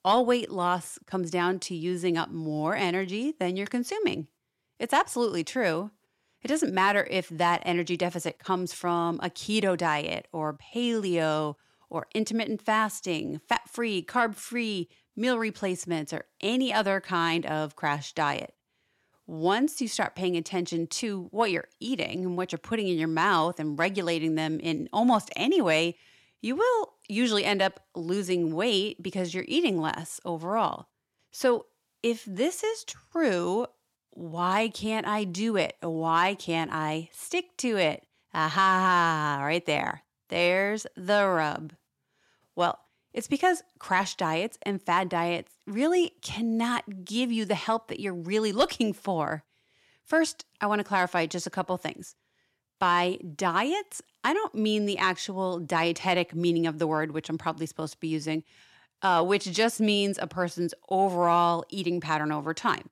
All weight loss comes down to using up more energy than you're consuming. It's absolutely true. It doesn't matter if that energy deficit comes from a keto diet or paleo or intermittent fasting, fat free, carb free meal replacements, or any other kind of crash diet. Once you start paying attention to what you're eating and what you're putting in your mouth and regulating them in almost any way, you will usually end up losing weight because you're eating less overall. So, if this is true, why can't I do it? Why can't I stick to it? Aha, right there. There's the rub. Well, it's because crash diets and fad diets really cannot give you the help that you're really looking for. First, I want to clarify just a couple things. By diets, I don't mean the actual dietetic meaning of the word, which I'm probably supposed to be using, uh, which just means a person's overall eating pattern over time.